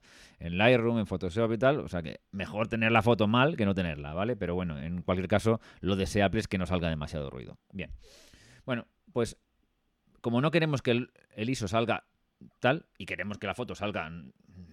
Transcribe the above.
en Lightroom, en Photoshop y tal. O sea que mejor tener la foto mal que no tenerla, ¿vale? Pero bueno, en cualquier caso, lo deseable es que no salga demasiado ruido. Bien. Bueno, pues como no queremos que el, el ISO salga tal y queremos que la foto salga